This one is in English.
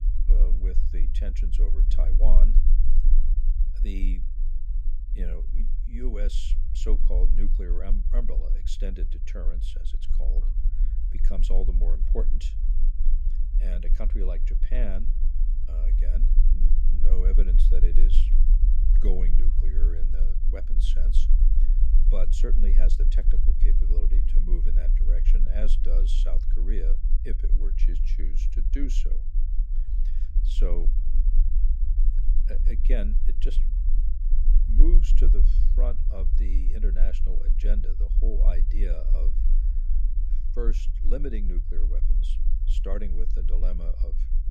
uh, with the tensions over Taiwan, the you know, U- U.S so-called nuclear umbrella, rem- extended deterrence, as it's called, becomes all the more important. And a country like Japan, uh, again, n- no evidence that it is going nuclear in the weapons sense, but certainly has the technical capability to move in that direction, as does South Korea, if it were to choose to do so. So, again, it just moves to the front of the international agenda the whole idea of first limiting nuclear weapons. Starting with the dilemma of